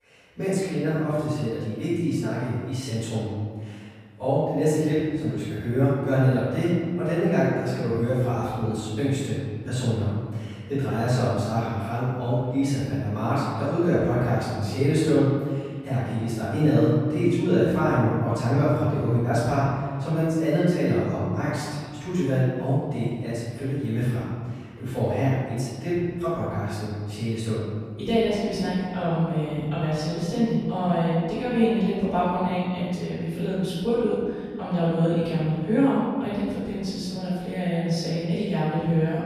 mens kvinder ofte sætter de vigtige snakke i centrum. Og det næste klip, som du skal høre, gør netop det. Og denne gang, der skal du høre fra aftenens yngste personer. Det drejer sig om Sarah Rand og Lisa van der Mart, der udgør podcasten Sjælestund. Her kigges der indad, dels ud af erfaringer og tanker fra det unge værtspar, som blandt andet taler om angst, studievalg og det at flytte hjemmefra. Du får her et klip fra podcasten Sjælestund. I dag, der skal vi snakke om øh, at være selvstændig, og øh, det gør vi egentlig lidt på baggrund af, at øh, vi forleden spurgte ud, om der var noget, I gerne ville høre om. Og i den forbindelse, så var der flere af jer, der sagde, at I gerne ville høre